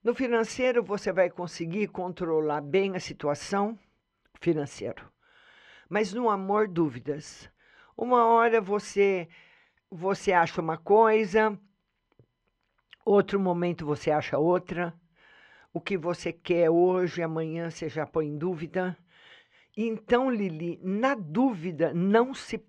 No financeiro você vai conseguir controlar bem a situação? Financeiro. Mas no amor, dúvidas. Uma hora você. Você acha uma coisa, outro momento você acha outra, o que você quer hoje e amanhã você já põe em dúvida. Então, Lili, na dúvida não se